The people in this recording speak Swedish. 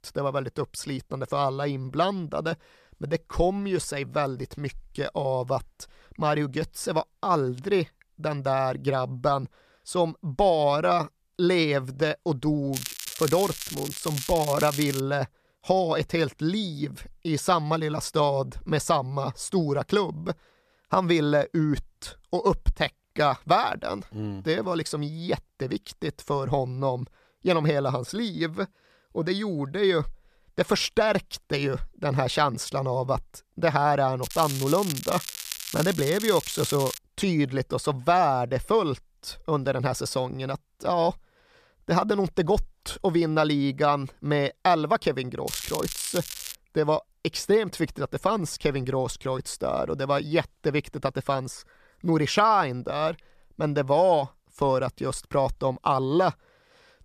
Det var väldigt uppslitande för alla inblandade. Men det kom ju sig väldigt mycket av att Mario Götze var aldrig den där grabben som bara levde och dog för Dortmund som bara ville ha ett helt liv i samma lilla stad med samma stora klubb. Han ville ut och upptäcka världen. Mm. Det var liksom jätteviktigt för honom genom hela hans liv och det gjorde ju det förstärkte ju den här känslan av att det här är något annorlunda men det blev ju också så tydligt och så värdefullt under den här säsongen att ja det hade nog inte gått att vinna ligan med elva Kevin Grosscreutz. Det var extremt viktigt att det fanns Kevin Grosscreutz där och det var jätteviktigt att det fanns Nuri Schein där. Men det var, för att just prata om alla